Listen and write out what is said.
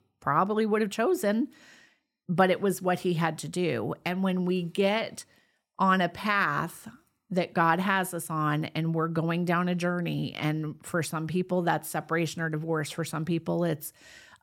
probably would have chosen, but it was what he had to do. And when we get on a path, that God has us on, and we're going down a journey. And for some people, that's separation or divorce. For some people, it's